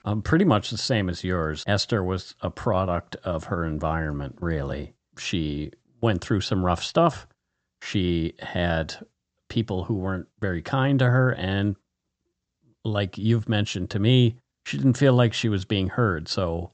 Um, pretty much the same as yours. Esther was a product of her environment, really. She went through some rough stuff. She had people who weren't very kind to her, and like you've mentioned to me, she didn't feel like she was being heard. So